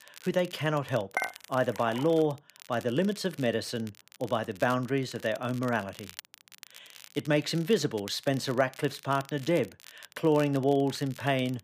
who they cannot help either by law, by the limits of medicine, or by the boundaries of their own morality. It makes invisible Spencer Ratcliffe's partner Deb, clawing the walls in pain